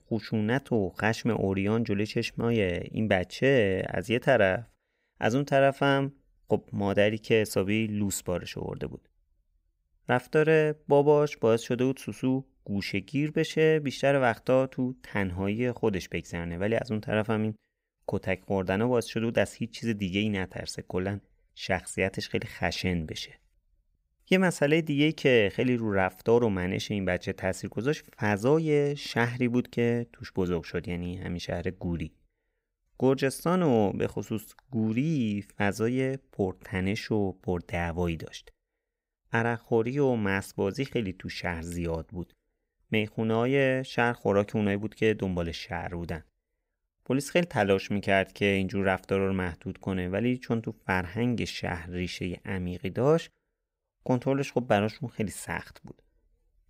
خشونت و خشم اوریان جلوی چشمای این بچه از یه طرف از اون طرفم خب مادری که حسابی لوس بارش آورده بود رفتار باباش باعث شده بود سوسو گوشه گیر بشه بیشتر وقتا تو تنهایی خودش بگذرنه ولی از اون طرف هم این کتک خوردن باعث شده بود از هیچ چیز دیگه ای نترسه کلا شخصیتش خیلی خشن بشه یه مسئله دیگه که خیلی رو رفتار و منش این بچه تاثیر گذاشت فضای شهری بود که توش بزرگ شد یعنی همین شهر گوری گرجستان و به خصوص گوری فضای پرتنش و پردعوایی داشت. عرق خوری و مسبازی خیلی تو شهر زیاد بود. میخونه های شهر خوراک اونایی بود که دنبال شهر بودن. پلیس خیلی تلاش میکرد که اینجور رفتار رو محدود کنه ولی چون تو فرهنگ شهر ریشه عمیقی داشت کنترلش خب براشون خیلی سخت بود.